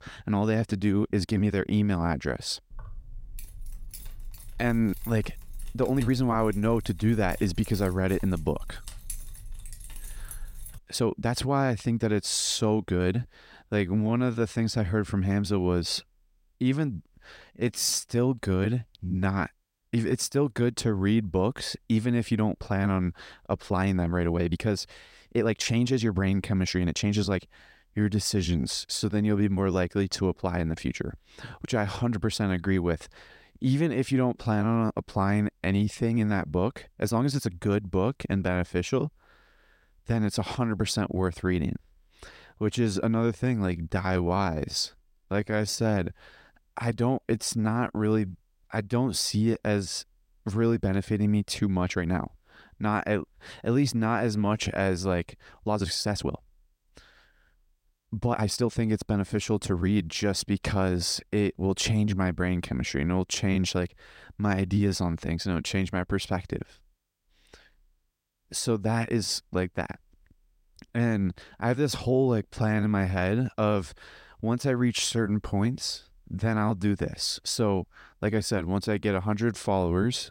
and all they have to do is give me their email address and like the only reason why i would know to do that is because i read it in the book so that's why i think that it's so good like one of the things i heard from hamza was even it's still good not it's still good to read books even if you don't plan on applying them right away because it like changes your brain chemistry and it changes like your decisions so then you'll be more likely to apply in the future which i 100% agree with even if you don't plan on applying anything in that book as long as it's a good book and beneficial then it's 100% worth reading which is another thing like die wise like i said i don't it's not really i don't see it as really benefiting me too much right now not at, at least not as much as like laws of success will but I still think it's beneficial to read just because it will change my brain chemistry and it'll change like my ideas on things and it'll change my perspective. So that is like that. And I have this whole like plan in my head of once I reach certain points, then I'll do this. So, like I said, once I get a hundred followers